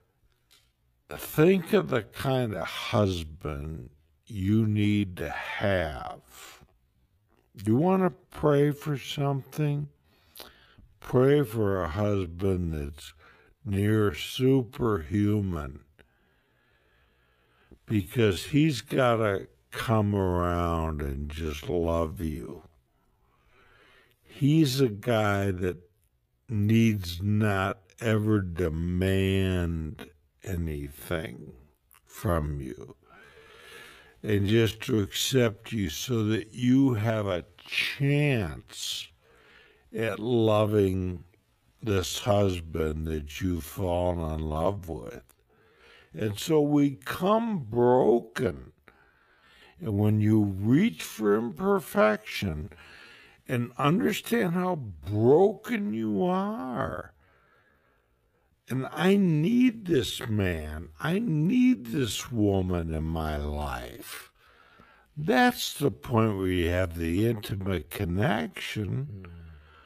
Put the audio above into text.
Think of the kind of husband you need to have. You want to pray for something? Pray for a husband that's near superhuman because he's got to come around and just love you. He's a guy that needs not ever demand anything from you and just to accept you so that you have a chance at loving this husband that you've fallen in love with. And so we come broken. And when you reach for imperfection and understand how broken you are, and I need this man, I need this woman in my life, that's the point where you have the intimate connection. Mm.